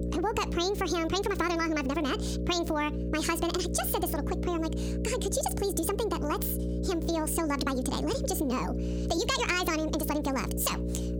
I woke up praying for him, praying for my father-in-law whom I've never met, praying for. My husband, and I just said this little quick prayer. I'm like, God, could you just please do something that lets him feel so loved by you today? Let him just know that you've got your eyes on him and just let him feel loved. So